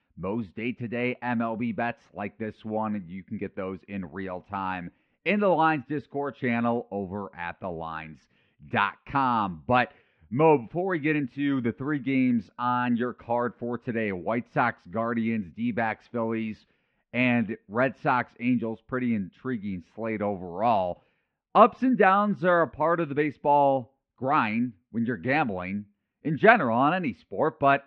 most day-to-day MLB bets like this one. And you can get those in real time in the Lions Discord channel over at thelines.com. But Mo, before we get into the three games on your card for today: White Sox, Guardians, d backs Phillies, and Red Sox Angels, pretty intriguing slate overall. Ups and downs are a part of the baseball grind when you're gambling in general on any sport, but